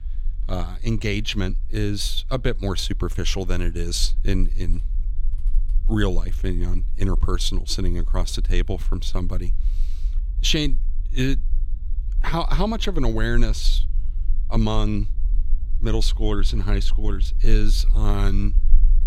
uh, engagement is a bit more superficial than it is in in real life and you know, interpersonal sitting across the table from somebody. Shane, it, how how much of an awareness among middle schoolers and high schoolers is on?